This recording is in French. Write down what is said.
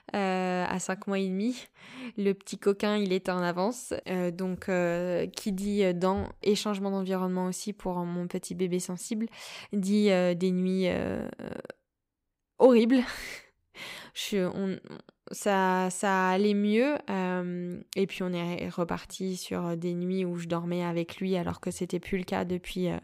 euh, à cinq mois et demi. Le petit coquin, il est en avance. Euh, donc euh, qui dit dents et changement d'environnement aussi pour mon petit bébé sensible dit euh, des nuits euh, euh, horribles. Je on... Ça, ça allait mieux euh, et puis on est reparti sur des nuits où je dormais avec lui alors que c'était plus le cas depuis